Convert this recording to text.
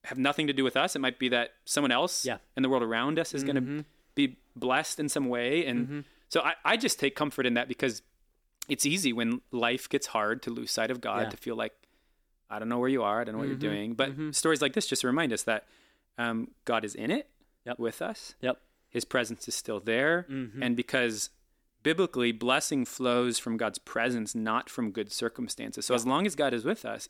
have nothing to do with us it might be that someone else yeah. in the world around us is mm-hmm. going to be blessed in some way and mm-hmm. so I, I just take comfort in that because it's easy when life gets hard to lose sight of God yeah. to feel like I don't know where you are I don't know what mm-hmm. you're doing but mm-hmm. stories like this just remind us that um, God is in it yep with us yep his presence is still there mm-hmm. and because biblically blessing flows from god's presence not from good circumstances so yeah. as long as god is with us